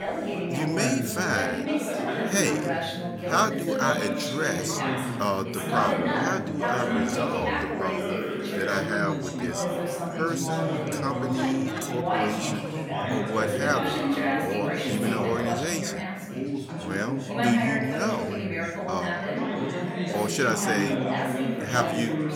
you may find, hey how do i address uh, the problem how do i resolve the problem that i have with this person company corporation or what have you or even an organization well do you know uh, or should i say have you